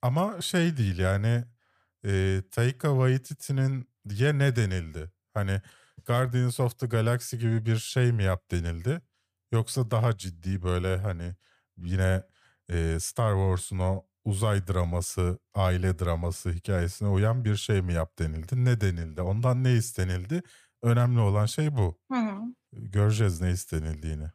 Ama şey değil yani e, Taika Waititi'nin diye ne denildi? Hani Guardians of the Galaxy gibi bir şey mi yap denildi? Yoksa daha ciddi böyle hani yine e, Star Wars'un o uzay draması, aile draması hikayesine uyan bir şey mi yap denildi? Ne denildi? Ondan ne istenildi? Önemli olan şey bu. Hı-hı. Göreceğiz ne istenildiğini.